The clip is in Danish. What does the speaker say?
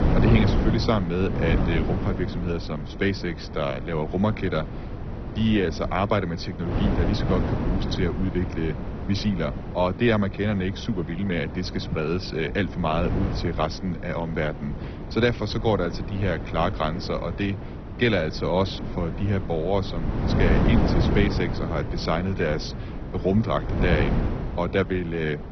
Og det hænger selvfølgelig sammen med, at rumfartvirksomheder som SpaceX, der laver rumarketter, de altså arbejder med teknologi, der lige så godt kan bruges til at udvikle missiler. Og det er amerikanerne ikke super vilde med, at det skal spredes alt for meget ud til resten af omverdenen. Så derfor så går der altså de her klare grænser, og det gælder altså også for de her borgere, som skal ind til SpaceX og har designet deres rumdragter derinde. Og der vil